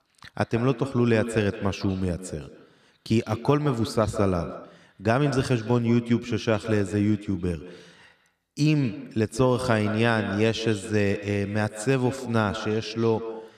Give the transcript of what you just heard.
אתם לא תוכלו לייצר את מה שהוא מייצר. כי הכל מבוסס עליו. גם אם זה חשבון יוטיוב ששייך לאיזה יוטיובר. אם לצורך העניין יש איזה אה, מעצב אופנה שיש לו